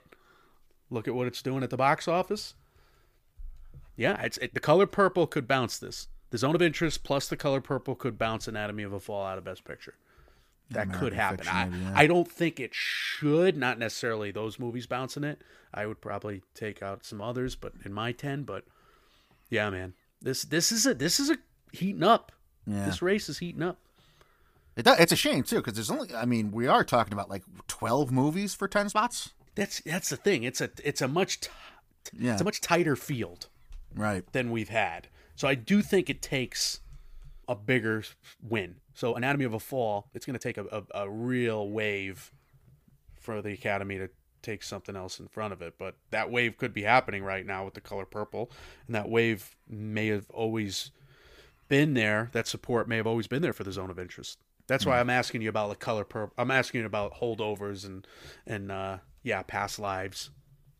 look at what it's doing at the box office yeah, it's it, the color purple could bounce this. The zone of interest plus the color purple could bounce anatomy of a Fallout, out of best picture. That American could happen. Fiction, I yeah. I don't think it should not necessarily those movies bouncing it. I would probably take out some others but in my 10 but yeah, man. This this is a this is a heating up. Yeah. This race is heating up. It does. it's a shame too cuz there's only I mean, we are talking about like 12 movies for 10 spots. That's that's the thing. It's a it's a much t- yeah it's a much tighter field right than we've had so i do think it takes a bigger win so anatomy of a fall it's going to take a, a, a real wave for the academy to take something else in front of it but that wave could be happening right now with the color purple and that wave may have always been there that support may have always been there for the zone of interest that's mm-hmm. why i'm asking you about the color purple i'm asking you about holdovers and and uh, yeah past lives